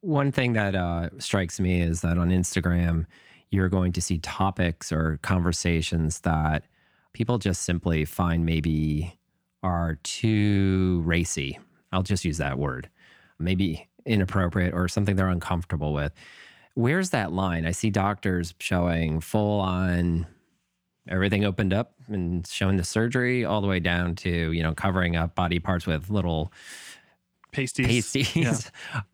One thing that uh, strikes me is that on Instagram, you're going to see topics or conversations that people just simply find maybe are too racy. I'll just use that word, maybe inappropriate or something they're uncomfortable with. Where's that line? I see doctors showing full on. Everything opened up and showing the surgery all the way down to, you know, covering up body parts with little pasties. pasties. Yeah.